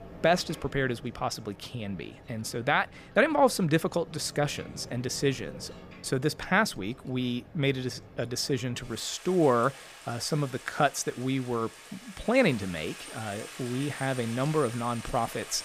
best as prepared as we possibly can be. And so that that involves some difficult discussions and decisions. So this past week, we made a a decision to restore uh, some of the cuts that we were planning to make. Uh, We have a number of nonprofits